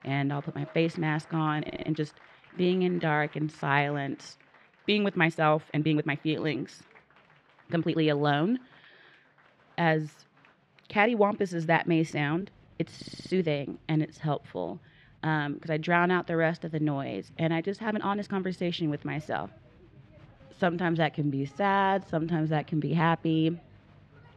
and I'll put my face mask on, and just being in dark and silence, being with myself and being with my feelings completely alone. As cattywampus as that may sound, it's soothing and it's helpful because um, I drown out the rest of the noise and I just have an honest conversation with myself. Sometimes that can be sad, sometimes that can be happy,